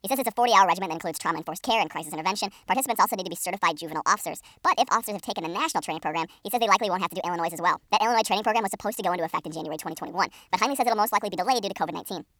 He says it's a 40 hour regiment that includes trauma enforced care and crisis intervention. Participants also need to be certified juvenile officers. But if officers have taken the national training program, he says they likely won't have to do Illinois as well. That Illinois training program was supposed to go into effect in January 2021, but Heinley says it'll most likely be delayed due to COVID 19.